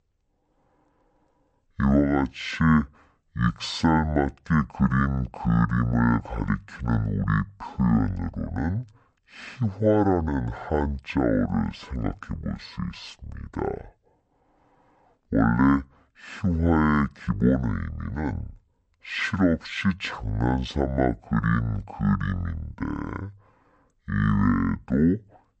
이와 같이 익살맞게 그린 그림을 가리키는 우리 표현으로는 희화라는 한자어를 생각해 볼수 있습니다. 원래 희화의 기본 의미는 실없이 장난 삼아 그린 그림인데, 이외에도